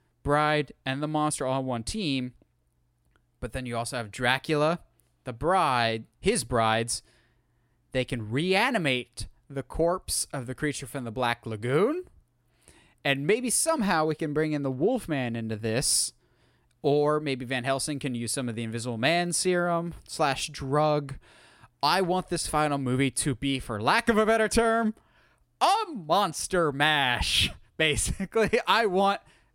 Bride, and the monster all on one team. But then you also have Dracula, the bride, his brides. They can reanimate the corpse of the creature from the Black Lagoon. And maybe somehow we can bring in the Wolfman into this or maybe van helsing can use some of the invisible man serum slash drug i want this final movie to be for lack of a better term a monster mash basically i want